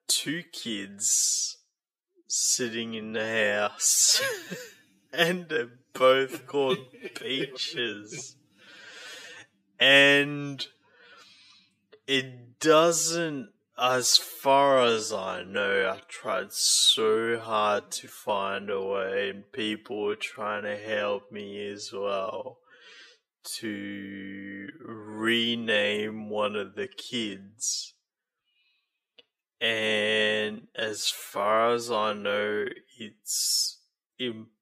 two kids sitting in the house and they're both called Peaches. And it doesn't, as far as I know, I tried so hard to find a way and people were trying to help me as well to rename one of the kids. And as far as I know, it's